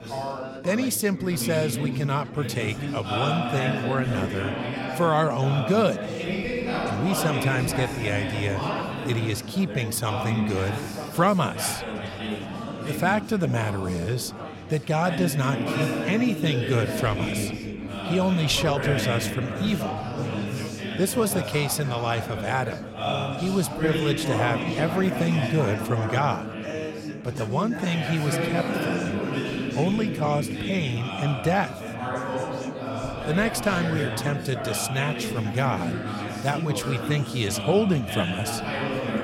Then he simply says we cannot partake of one thing or another for our own good And we sometimes get the idea that he is keeping something good from us. The fact of the matter is that God does not keep anything good from us. He only shelters us from evil. This was the case in the life of Adam. He was privileged to have everything good from God. But the one thing he was kept from only caused pain and death. The next time we are tempted to snatch from God that which we think he is holding from us,